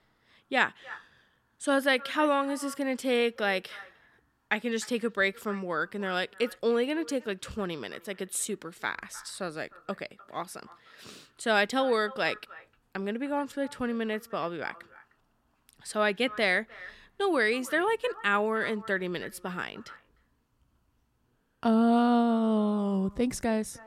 Yeah. So I was like, "How long is this going to take?" like I can just take a break from work and they're like, "It's only going to take like 20 minutes. Like it's super fast." So I was like, "Okay, awesome." So I tell work like I'm going to be gone for like 20 minutes, but I'll be back. So I get there, no worries. They're like an hour and 30 minutes behind. Oh, thanks guys.